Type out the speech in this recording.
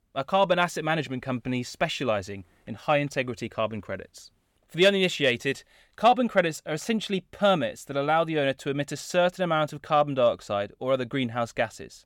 a carbon asset management company specializing in high integrity carbon credits. For the uninitiated, carbon credits are essentially permits that allow the owner to emit a certain amount of carbon dioxide or other greenhouse gases.